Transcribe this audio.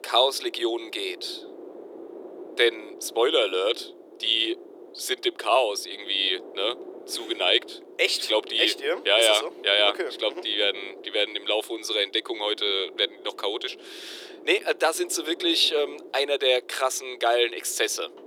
Chaos Legionen geht, denn Spoiler Alert, die sind dem Chaos irgendwie ne zu geneigt. Echt? Ich glaub, die, Echt ihr? Ja, ist ja. Das so? ja, ja. Okay. Ich glaube, mhm. die, werden, die werden im Laufe unserer Entdeckung heute werden noch chaotisch. Nee, da sind sie wirklich ähm, einer der krassen, geilen Exzesse